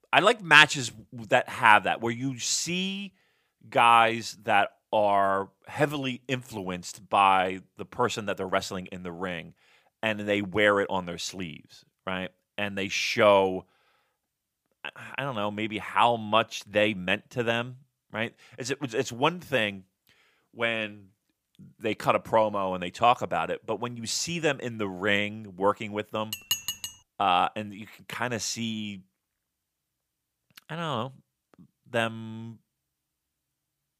I like matches that have that where you see Guys that are heavily influenced by the person that they're wrestling in the ring and they wear it on their sleeves, right? And they show, I don't know, maybe how much they meant to them, right? It's one thing when they cut a promo and they talk about it, but when you see them in the ring working with them uh, and you can kind of see, I don't know, them.